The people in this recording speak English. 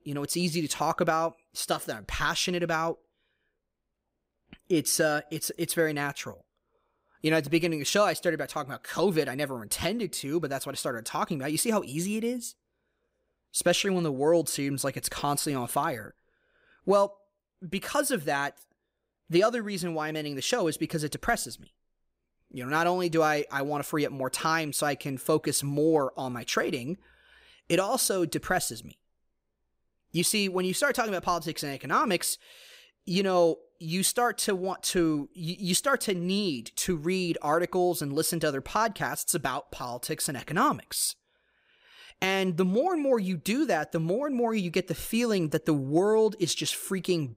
You know, it's easy to talk about stuff that I'm passionate about. It's, uh, it's, it's very natural. You know, at the beginning of the show, I started by talking about COVID. I never intended to, but that's what I started talking about. You see how easy it is? Especially when the world seems like it's constantly on fire. Well, because of that, the other reason why I'm ending the show is because it depresses me. You know, not only do I, I want to free up more time so I can focus more on my trading, it also depresses me. You see, when you start talking about politics and economics, you know, You start to want to, you start to need to read articles and listen to other podcasts about politics and economics. And the more and more you do that, the more and more you get the feeling that the world is just freaking